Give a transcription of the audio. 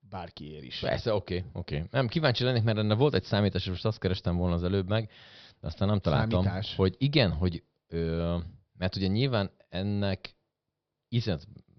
bárki ér is. Persze, oké, okay, oké. Okay. Nem, kíváncsi lennék, mert lenne volt egy számítás, és most azt kerestem volna az előbb meg, de aztán nem találtam, számítás. hogy igen, hogy mert ugye nyilván ennek iszonyat